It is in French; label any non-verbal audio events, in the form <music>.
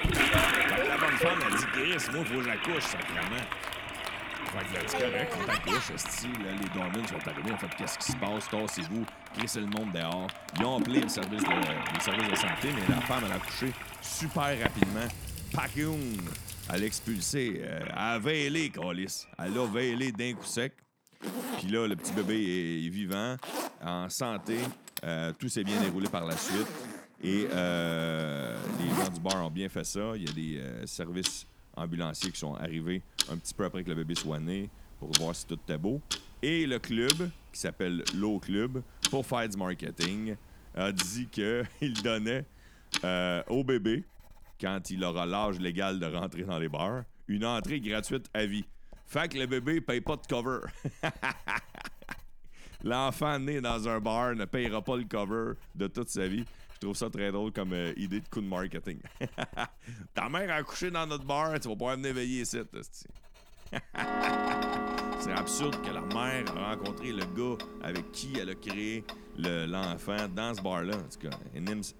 Fait que la bonne femme, a dit « Chris, moi, il faut que j'accouche, sacrément. » Fait que là, dit « correct, faut que t'accouches. » là, les dormants sont arrivés. En fait, qu'est-ce qui se passe? c'est vous Chris, c'est le monde dehors. Ils ont appelé le service de, les services de santé, mais la femme, elle a accouché super rapidement. Pacoum! Elle a expulsé. Elle a veillé, Calice. Elle l'a veillé d'un coup sec. Puis là, le petit bébé est vivant, en santé. Tout s'est bien déroulé par la suite. Et euh, les gens du bar ont bien fait ça. Il y a des euh, services ambulanciers qui sont arrivés un petit peu après que le bébé soit né pour voir si tout était beau. Et le club, qui s'appelle Low Club, pour faire du marketing, a dit qu'il donnait euh, au bébé, quand il aura l'âge légal de rentrer dans les bars, une entrée gratuite à vie. Fait que le bébé ne paye pas de cover. <laughs> L'enfant né dans un bar ne payera pas le cover de toute sa vie. Je trouve ça très drôle comme euh, idée de coup de marketing. <laughs> Ta mère a couché dans notre bar, tu vas pas venir veiller ici. <laughs> ce serait absurde que la mère a rencontré le gars avec qui elle a créé le, l'enfant dans ce bar-là. En tout cas,